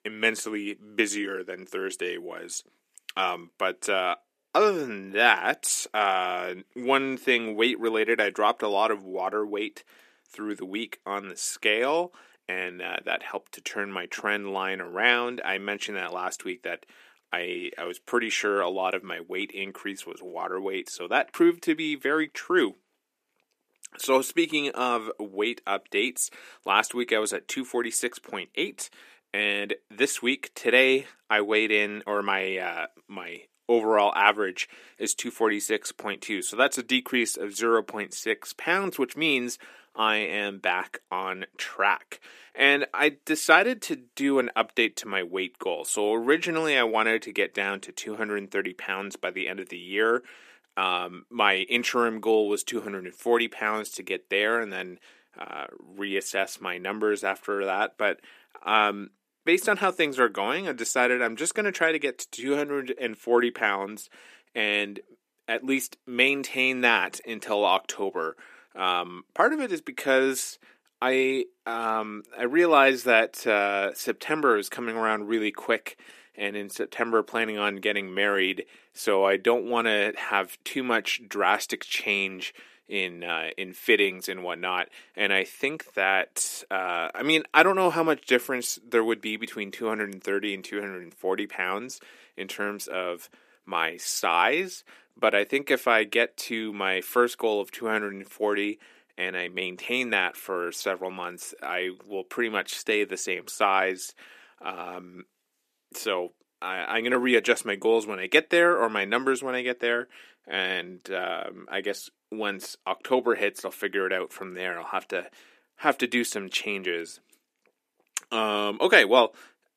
immensely busier than Thursday was. Um, but uh. Other than that, uh, one thing weight related, I dropped a lot of water weight through the week on the scale, and uh, that helped to turn my trend line around. I mentioned that last week that I I was pretty sure a lot of my weight increase was water weight, so that proved to be very true. So speaking of weight updates, last week I was at two forty six point eight, and this week today I weighed in or my uh, my. Overall average is 246.2. So that's a decrease of 0.6 pounds, which means I am back on track. And I decided to do an update to my weight goal. So originally, I wanted to get down to 230 pounds by the end of the year. Um, my interim goal was 240 pounds to get there and then uh, reassess my numbers after that. But um, Based on how things are going, I decided I'm just going to try to get to 240 pounds, and at least maintain that until October. Um, part of it is because I um, I realize that uh, September is coming around really quick. And in September, planning on getting married, so I don't want to have too much drastic change in uh, in fittings and whatnot. And I think that uh, I mean I don't know how much difference there would be between 230 and 240 pounds in terms of my size, but I think if I get to my first goal of 240 and I maintain that for several months, I will pretty much stay the same size. Um, so I, i'm going to readjust my goals when i get there or my numbers when i get there and um, i guess once october hits i'll figure it out from there i'll have to have to do some changes um, okay well